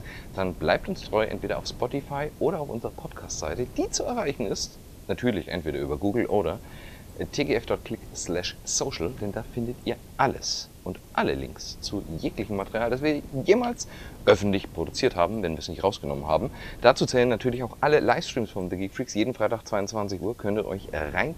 dann bleibt uns treu entweder auf Spotify oder auf unserer Podcast-Seite, die zu erreichen ist, natürlich entweder über Google oder tgf.click slash social, denn da findet ihr alles und alle Links zu jeglichem Material, das wir jemals öffentlich produziert haben, wenn wir es nicht rausgenommen haben. Dazu zählen natürlich auch alle Livestreams von The Geek Freaks. Jeden Freitag 22 Uhr könnt ihr euch